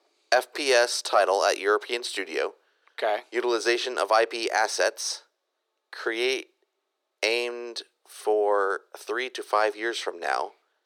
FPS title at European studio. Okay. Utilization of IP assets. Create aimed. For three to five years from now,